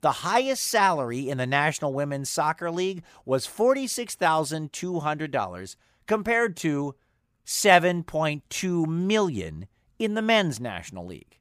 the highest salary in the National Women's Soccer League was $46,200. Compared to 7.2 million in the men's national league.